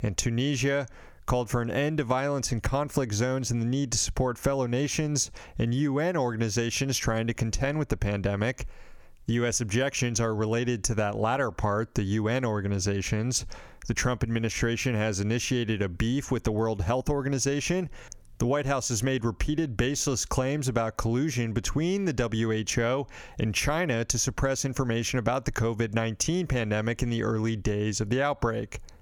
and tunisia called for an end to violence in conflict zones and the need to support fellow nations. And UN organizations trying to contend with the pandemic. The US objections are related to that latter part, the UN organizations. The Trump administration has initiated a beef with the World Health Organization. The White House has made repeated baseless claims about collusion between the WHO and China to suppress information about the COVID 19 pandemic in the early days of the outbreak.